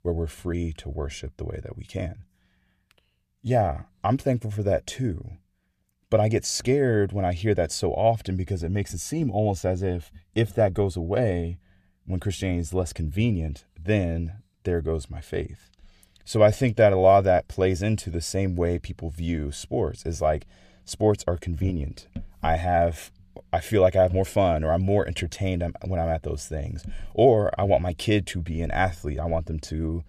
where we're free to worship the way that we can. yeah, i'm thankful for that too. but i get scared when i hear that so often because it makes it seem almost as if if that goes away when christianity is less convenient, then there goes my faith. so i think that a lot of that plays into the same way people view sports is like sports are convenient. I have I feel like I have more fun or I'm more entertained when I'm at those things or I want my kid to be an athlete I want them to